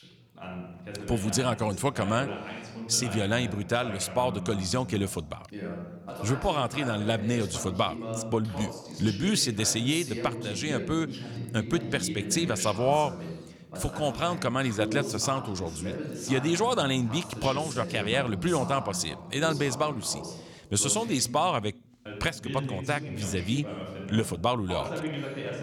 Pour vous dire encore une fois comment c'est violent et brutal, le sport de collision qu'est le football. Je ne veux pas rentrer dans l'avenir du football. Ce n'est pas le but. Le but, c'est d'essayer de partager un peu, un peu de perspective, à savoir, il faut comprendre comment les athlètes se sentent aujourd'hui. S'il y a des joueurs dans l'NB qui prolongent leur carrière le plus longtemps possible, et dans le baseball aussi. Mais ce sont des sports avec... Presque pas de contact vis-à-vis le football ou le hockey.